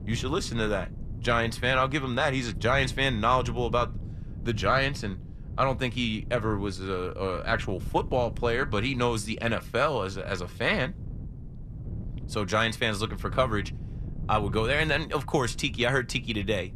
You should listen to that. Giants fan, I'll give him that. He's a Giants fan, knowledgeable about the Giants. And I don't think he ever was an actual football player, but he knows the NFL as a, as a fan. So, Giants fans looking for coverage, I would go there. And then, of course, Tiki. I heard Tiki today